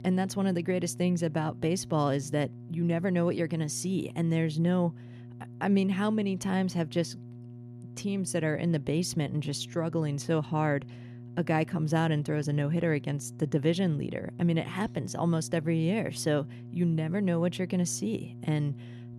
and that's one of the greatest things about baseball is that you never know what you're going to see and there's no i mean how many times have just teams that are in the basement and just struggling so hard a guy comes out and throws a no-hitter against the division leader. I mean, it happens almost every year. So you never know what you're gonna see. And